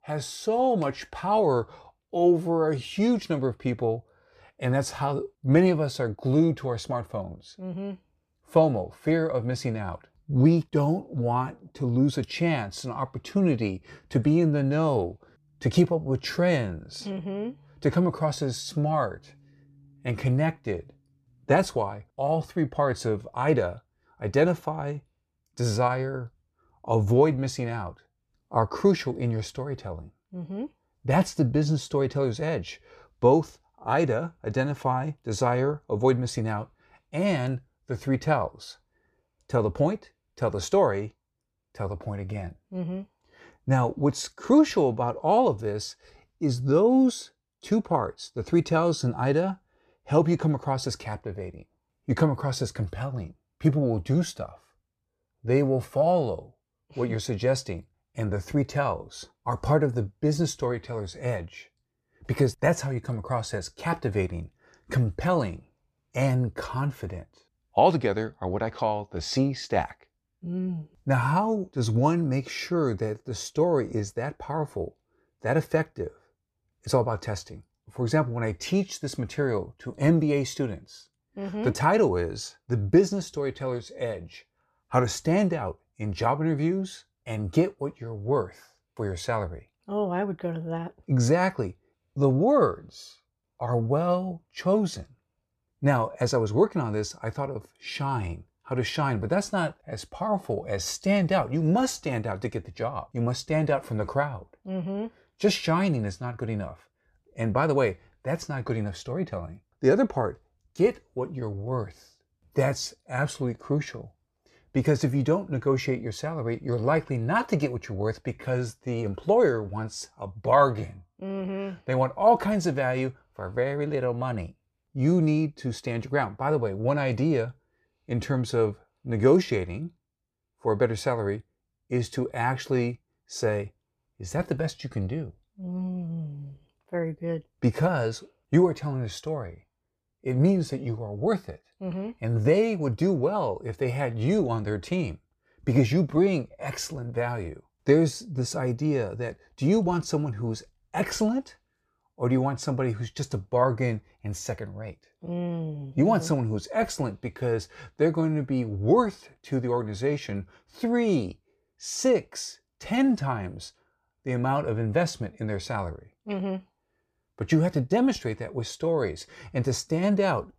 has so much power. Over a huge number of people, and that's how many of us are glued to our smartphones. Mm-hmm. FOMO, fear of missing out. We don't want to lose a chance, an opportunity to be in the know, to keep up with trends, mm-hmm. to come across as smart and connected. That's why all three parts of IDA identify, desire, avoid missing out are crucial in your storytelling. Mm-hmm. That's the business storyteller's edge. Both IDA, identify, desire, avoid missing out, and the three tells. Tell the point, tell the story, tell the point again. Mm-hmm. Now, what's crucial about all of this is those two parts, the three tells and IDA, help you come across as captivating. You come across as compelling. People will do stuff, they will follow what you're suggesting. And the three tells are part of the business storyteller's edge because that's how you come across as captivating, compelling, and confident. All together are what I call the C stack. Mm. Now, how does one make sure that the story is that powerful, that effective? It's all about testing. For example, when I teach this material to MBA students, mm-hmm. the title is The Business Storyteller's Edge How to Stand Out in Job Interviews. And get what you're worth for your salary. Oh, I would go to that. Exactly. The words are well chosen. Now, as I was working on this, I thought of shine, how to shine, but that's not as powerful as stand out. You must stand out to get the job, you must stand out from the crowd. Mm-hmm. Just shining is not good enough. And by the way, that's not good enough storytelling. The other part get what you're worth, that's absolutely crucial. Because if you don't negotiate your salary, you're likely not to get what you're worth because the employer wants a bargain. Mm-hmm. They want all kinds of value for very little money. You need to stand your ground. By the way, one idea in terms of negotiating for a better salary is to actually say, is that the best you can do? Mm, very good. Because you are telling a story it means that you are worth it mm-hmm. and they would do well if they had you on their team because you bring excellent value there's this idea that do you want someone who's excellent or do you want somebody who's just a bargain and second rate mm-hmm. you want someone who's excellent because they're going to be worth to the organization three six ten times the amount of investment in their salary mm-hmm. But you have to demonstrate that with stories and to stand out,